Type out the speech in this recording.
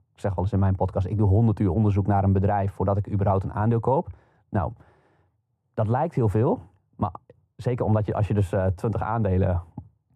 zeg wel eens in mijn podcast. Ik doe 100 uur onderzoek naar een bedrijf. Voordat ik überhaupt een aandeel koop. Nou, dat lijkt heel veel. Maar zeker omdat je als je dus uh, 20 aandelen